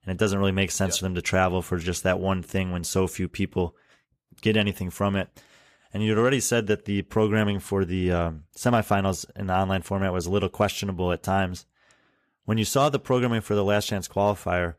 and it doesn't really make sense yeah. for them to travel for just that one thing when so few people get anything from it. And You'd already said that the programming for the um, semifinals in the online format was a little questionable at times. When you saw the programming for the last chance qualifier,